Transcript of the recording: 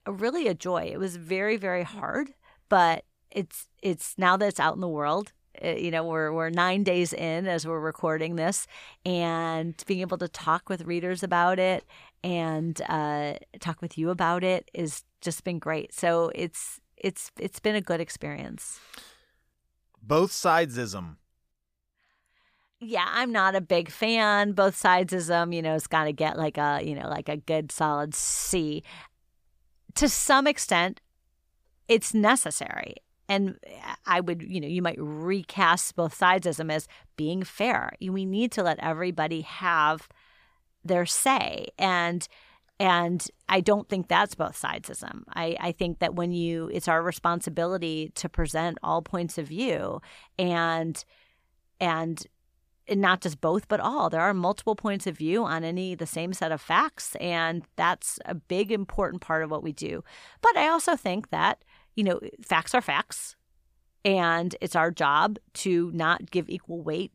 a, really a joy it was very very hard but it's it's now that it's out in the world it, you know we're, we're nine days in as we're recording this and being able to talk with readers about it and uh, talk with you about it is just been great so it's it's it's been a good experience both sides ism yeah i'm not a big fan both sides ism you know it's gotta get like a you know like a good solid c to some extent it's necessary and i would you know you might recast both sides ism as being fair we need to let everybody have their say and and i don't think that's both sidesism I, I think that when you it's our responsibility to present all points of view and and not just both but all there are multiple points of view on any the same set of facts and that's a big important part of what we do but i also think that you know facts are facts and it's our job to not give equal weight